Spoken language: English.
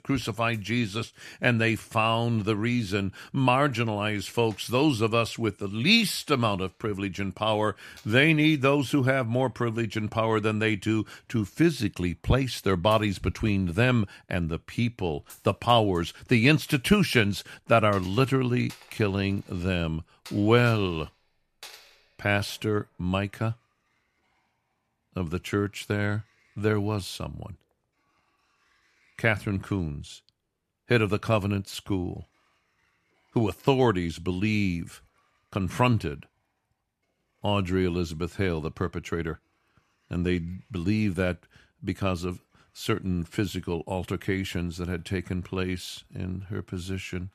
crucify Jesus, and they found the reason. Marginalized folks, those of us with the least amount of privilege and power, they need those who have more privilege and power than they do to physically place their bodies between them and the people, the powers, the institutions that are literally killing them. Well, Pastor Micah of the church there there was someone catherine coons head of the covenant school who authorities believe confronted audrey elizabeth hale the perpetrator and they believe that because of certain physical altercations that had taken place in her position